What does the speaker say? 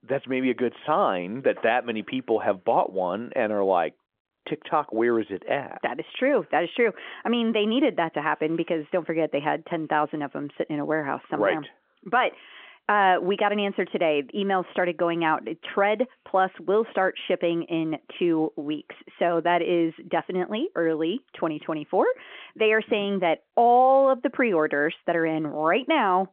that's maybe a good sign that that many people have bought one and are like. TikTok where is it at? That is true. That is true. I mean, they needed that to happen because don't forget they had 10,000 of them sitting in a warehouse somewhere. Right. But uh, we got an answer today. The emails started going out. Tread Plus will start shipping in 2 weeks. So that is definitely early 2024. They are mm-hmm. saying that all of the pre-orders that are in right now